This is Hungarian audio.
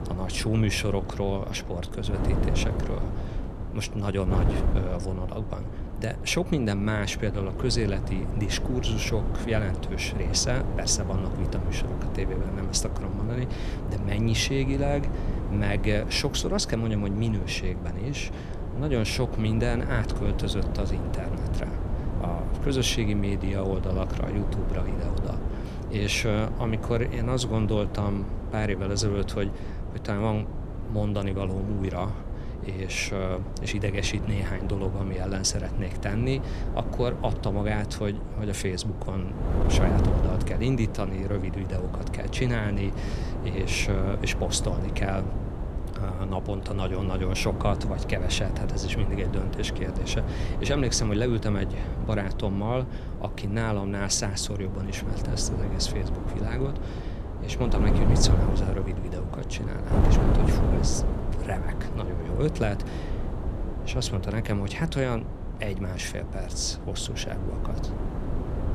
a nagy sóműsorokról, a sportközvetítésekről, most nagyon nagy vonalakban. De sok minden más, például a közéleti diskurzusok jelentős része, persze vannak vitaműsorok a tévében, nem ezt akarom mondani, de mennyiségileg, meg sokszor azt kell mondjam, hogy minőségben is, nagyon sok minden átköltözött az internetre a közösségi média oldalakra, a YouTube-ra, ide-oda. És uh, amikor én azt gondoltam pár évvel ezelőtt, hogy, hogy talán van mondani való újra, és, uh, és, idegesít néhány dolog, ami ellen szeretnék tenni, akkor adta magát, hogy, hogy a Facebookon saját oldalt kell indítani, rövid videókat kell csinálni, és, uh, és posztolni kell a naponta nagyon-nagyon sokat, vagy keveset, hát ez is mindig egy döntés kérdése. És emlékszem, hogy leültem egy barátommal, aki nálamnál százszor jobban ismerte ezt az egész Facebook világot, és mondtam neki, hogy mit szólnál hozzá, rövid videókat csinálnánk. És mondta, hogy fú ez remek, nagyon jó ötlet. És azt mondta nekem, hogy hát olyan egy-másfél perc hosszúságúakat.